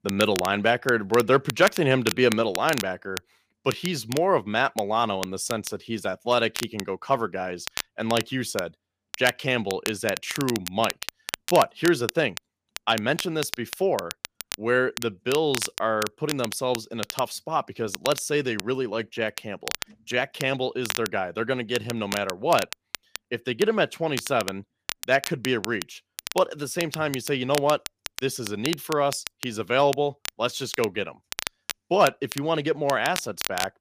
the middle linebacker, where they're projecting him to be a middle linebacker, but he's more of Matt Milano in the sense that he's athletic. He can go cover guys. And like you said, Jack Campbell is that true Mike. But here's the thing I mentioned this before. Where the bills are putting themselves in a tough spot because let's say they really like Jack Campbell, Jack Campbell is their guy, they're going to get him no matter what. If they get him at 27, that could be a reach, but at the same time, you say, You know what, this is a need for us, he's available, let's just go get him. But if you want to get more assets back,